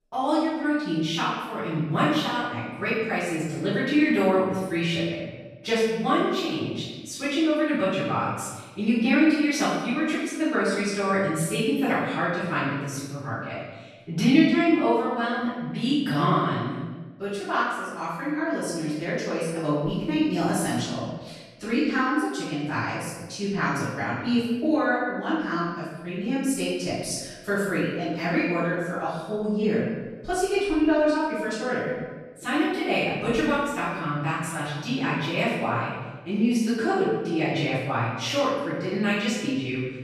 all your protein shopped for in one shot at great prices delivered to your door with free shipping. Just one change, switching over to ButcherBox, and you guarantee yourself fewer trips to the grocery store and savings that are hard to find at the supermarket. Dinner time overwhelm be gone butcherbox is offering our listeners their choice of a weeknight meal essential 3 pounds of chicken thighs 2 pounds of ground beef or 1 pound of premium steak tips for free in every order for a whole year plus you get $20 off your first order sign up today at butcherbox.com backslash dijfy and use the code dijfy short for didn't i just feed you